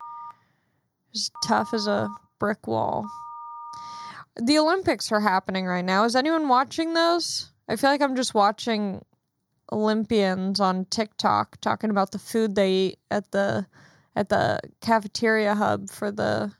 As tough as a brick wall. The Olympics are happening right now. Is anyone watching those? I feel like I'm just watching Olympians on TikTok talking about the food they eat at the at the cafeteria hub for the